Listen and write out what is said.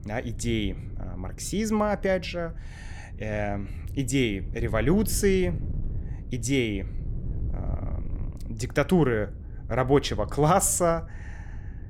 Да, идеи э, марксизма, опять же, э, идеи революции, идеи э, диктатуры рабочего класса.